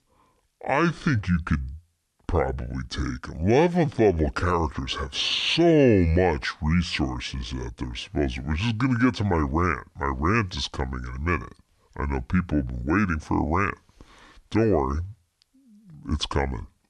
I think you could probably take him 11th level characters have so much resources that they're supposed to, which is gonna get to my rant my rant is coming in a minute I know people have been waiting for a rant don't worry it's coming